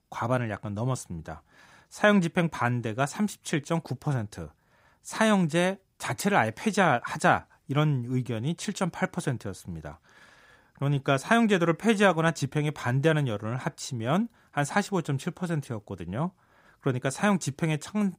과반을 약간 넘었습니다. 사형 집행 반대가 37.9%. 사형제 자체를 아예 폐지하자 이런 의견이 7.8%였습니다. 그러니까 사용제도를 폐지하거나 집행에 반대하는 여론을 합치면 한 45.7%였거든요. 그러니까 사용 집행에